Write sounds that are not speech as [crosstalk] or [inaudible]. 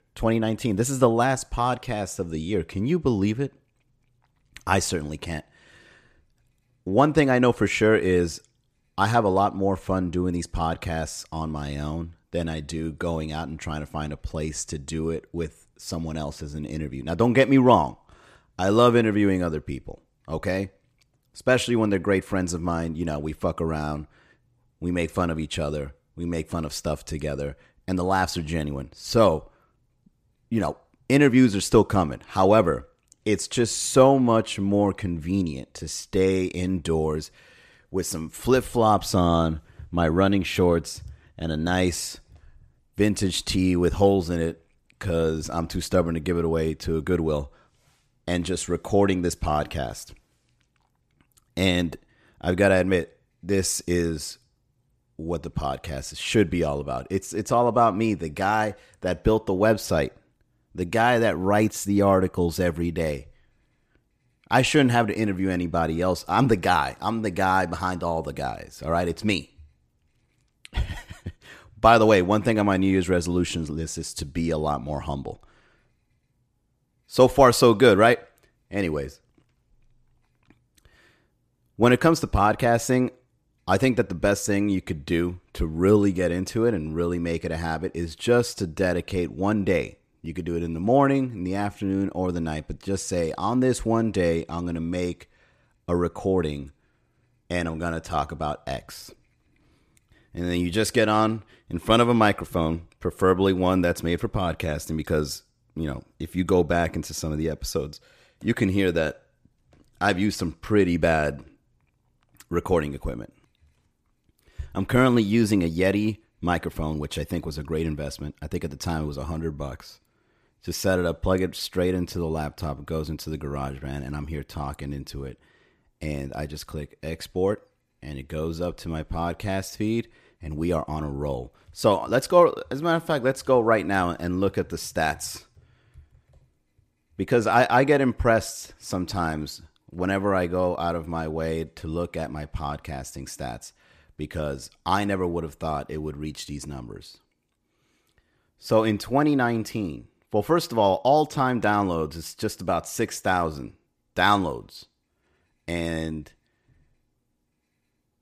This is the last podcast of the year. Can you believe it? I certainly can't. One thing I know for sure is I have a lot more fun doing these podcasts on my own than I do going out and trying to find a place to do it with someone else as an interview. Now, don't get me wrong, I love interviewing other people, okay? Especially when they're great friends of mine, you know, we fuck around, we make fun of each other, we make fun of stuff together, and the laughs are genuine. So, you know, interviews are still coming. However, it's just so much more convenient to stay indoors with some flip flops on, my running shorts, and a nice vintage tee with holes in it because I'm too stubborn to give it away to a Goodwill and just recording this podcast. And I've got to admit, this is what the podcast should be all about. It's, it's all about me, the guy that built the website, the guy that writes the articles every day. I shouldn't have to interview anybody else. I'm the guy. I'm the guy behind all the guys. All right. It's me. [laughs] By the way, one thing on my New Year's resolutions list is to be a lot more humble. So far, so good, right? Anyways. When it comes to podcasting, I think that the best thing you could do to really get into it and really make it a habit is just to dedicate one day. You could do it in the morning, in the afternoon, or the night, but just say, "On this one day, I'm going to make a recording and I'm going to talk about X." And then you just get on in front of a microphone, preferably one that's made for podcasting because, you know, if you go back into some of the episodes, you can hear that I've used some pretty bad recording equipment i'm currently using a yeti microphone which i think was a great investment i think at the time it was a hundred bucks to set it up plug it straight into the laptop it goes into the garage van and i'm here talking into it and i just click export and it goes up to my podcast feed and we are on a roll so let's go as a matter of fact let's go right now and look at the stats because i, I get impressed sometimes Whenever I go out of my way to look at my podcasting stats, because I never would have thought it would reach these numbers. So in 2019, well, first of all, all time downloads is just about 6,000 downloads. And